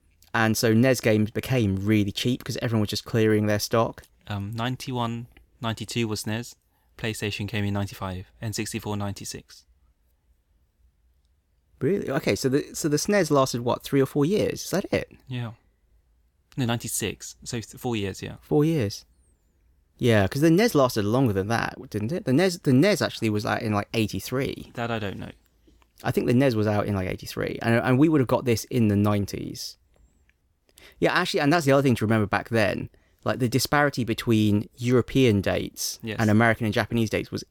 and so NES games became really cheap because everyone was just clearing their stock. Um, 91, 92 was SNES. PlayStation came in 95, and 64, 96. Really? Okay, so the, so the SNES lasted, what, three or four years? Is that it? Yeah. No, ninety six. So th- four years. Yeah, four years. Yeah, because the Nez lasted longer than that, didn't it? The Nez, the Nez actually was out in like eighty three. That I don't know. I think the Nez was out in like eighty three, and and we would have got this in the nineties. Yeah, actually, and that's the other thing to remember back then, like the disparity between European dates yes. and American and Japanese dates was